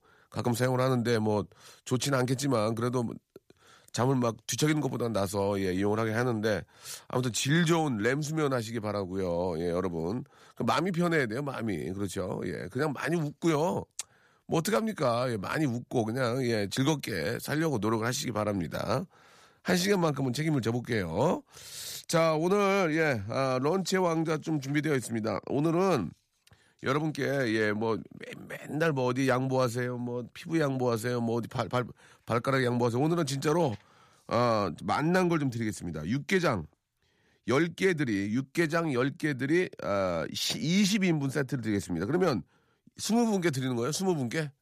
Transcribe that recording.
가끔 사용을 하는데 뭐 좋지는 않겠지만 그래도 잠을 막 뒤척이는 것보단 나서 예 이용을 하게 하는데 아무튼 질 좋은 램 수면 하시기 바라고요 예 여러분 마음이 편해야 돼요 마음이 그렇죠 예 그냥 많이 웃고요 뭐어떡 합니까 예, 많이 웃고 그냥 예 즐겁게 살려고 노력하시기 바랍니다. 한 시간만큼은 책임을 져볼게요. 자 오늘 예 아, 런치 왕자 좀 준비되어 있습니다. 오늘은 여러분께 예뭐 맨날 뭐 어디 양보하세요? 뭐 피부 양보하세요? 뭐 어디 발발 발, 발가락 양보하세요? 오늘은 진짜로 만난 아, 걸좀 드리겠습니다. 6개장열 개들이 육개장 열 개들이 아, 20 인분 세트를 드리겠습니다. 그러면 20 분께 드리는 거예요? 20 분께?